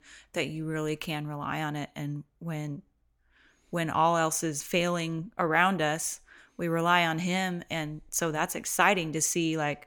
that you really can rely on it and when when all else is failing around us we rely on him and so that's exciting to see like